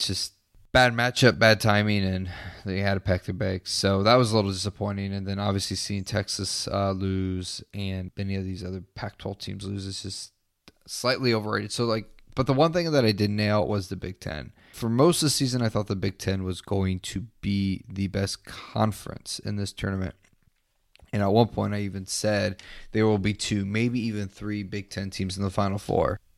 just. Bad matchup, bad timing, and they had to pack their bags. So that was a little disappointing. And then obviously seeing Texas uh, lose and many of these other Pac-12 teams lose is just slightly overrated. So like, but the one thing that I did nail was the Big Ten. For most of the season, I thought the Big Ten was going to be the best conference in this tournament. And at one point, I even said there will be two, maybe even three Big Ten teams in the Final Four.